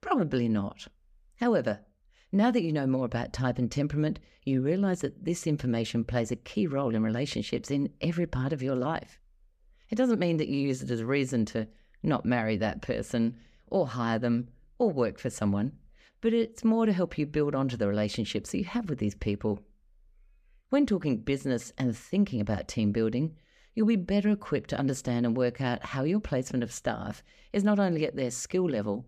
Probably not. However, now that you know more about type and temperament, you realize that this information plays a key role in relationships in every part of your life. It doesn't mean that you use it as a reason to not marry that person, or hire them, or work for someone, but it's more to help you build onto the relationships that you have with these people. When talking business and thinking about team building, You'll be better equipped to understand and work out how your placement of staff is not only at their skill level,